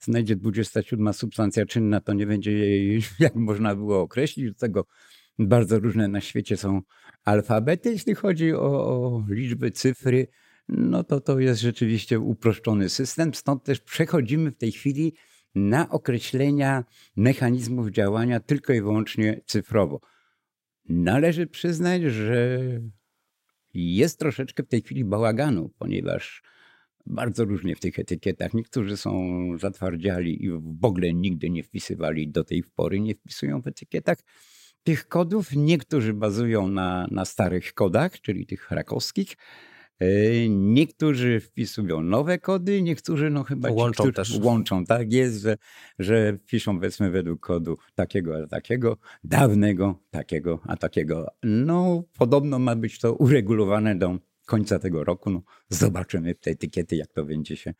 znajdzie 27 substancja czynna, to nie będzie jej jak można było określić. z tego bardzo różne na świecie są alfabety, jeśli chodzi o, o liczby, cyfry, no to to jest rzeczywiście uproszczony system, stąd też przechodzimy w tej chwili na określenia mechanizmów działania tylko i wyłącznie cyfrowo. Należy przyznać, że jest troszeczkę w tej chwili bałaganu, ponieważ bardzo różnie w tych etykietach. Niektórzy są zatwardziali i w ogóle nigdy nie wpisywali do tej pory, nie wpisują w etykietach tych kodów, niektórzy bazują na, na starych kodach, czyli tych rakowskich niektórzy wpisują nowe kody, niektórzy no chyba to łączą, ci, którzy... też. łączą, tak jest, że, że piszą weźmy według kodu takiego, a takiego, dawnego, takiego, a takiego, no podobno ma być to uregulowane do końca tego roku, no zobaczymy te etykiety, jak to będzie się